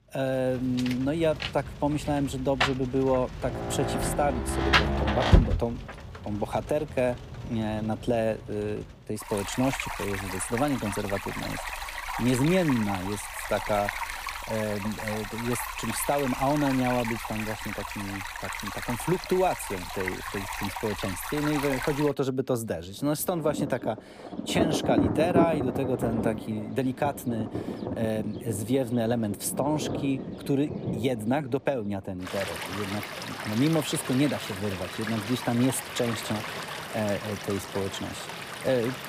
No i ja tak pomyślałem, że dobrze by było tak przeciwstawić sobie trochę tą, tą, tą, tą bohaterkę na tle tej społeczności, która jest zdecydowanie konserwatywna, jest niezmienna, jest taka, jest czymś stałym, a ona miała być tam właśnie takim, takim taką fluktuacją w, tej, w, tej, w tym społeczeństwie no i chodziło o to, żeby to zderzyć. No stąd właśnie taka ciężka litera i do tego ten taki delikatny, zwiewny element wstążki, który jednak dopełnia tę literę, czyli jednak no mimo wszystko nie da się wyrwać, jednak gdzieś tam jest częścią tej społeczności.